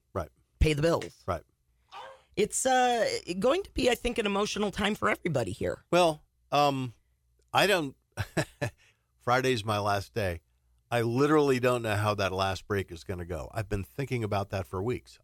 right pay the bills right it's uh going to be i think an emotional time for everybody here well um i don't Friday's my last day. I literally don't know how that last break is gonna go. I've been thinking about that for weeks.